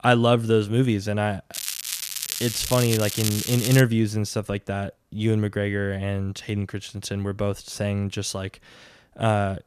I loved those movies and I it's funny, like in, in interviews and stuff like that, you McGregor and Hayden Christensen were both saying just like, uh,